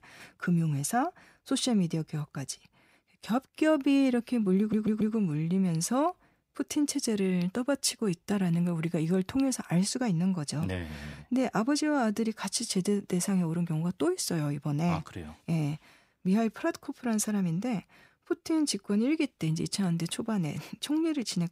금융회사, 소셜미디어 기업까지. 겹겹이 이렇게 물리고 물리면서 푸틴 체제를 떠받치고 있다라는 걸 우리가 이걸 통해서 알 수가 있는 거죠. 네. 근데 아버지와 아들이 같이 제대 대상에 오른 경우가 또 있어요, 이번에. 아, 그래요? 예. 미하이 프라드코프라는 사람인데 푸틴 집권 일기 때 이제 이천 년대 초반에 총리를